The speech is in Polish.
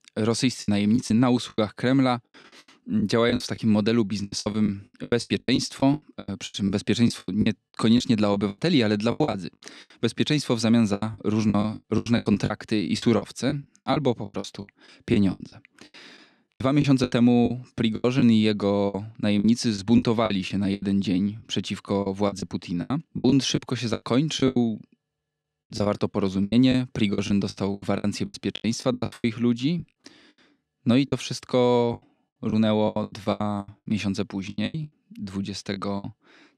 rosyjscy najemnicy na usługach Kremla. Działając w takim modelu biznesowym, bezpieczeństwo, przy czym bezpieczeństwo niekoniecznie dla obywateli, ale dla władzy, bezpieczeństwo w zamian za różno, różne kontrakty i surowce albo po prostu pieniądze. Dwa miesiące temu Prigorzyn i jego najemnicy zbuntowali się na jeden dzień przeciwko władzy Putina. Bunt szybko się zakończył, zawarto porozumienie, Prigorzyn dostał gwarancję bezpieczeństwa dla swoich ludzi. No i to wszystko. Runęło dwa miesiące później,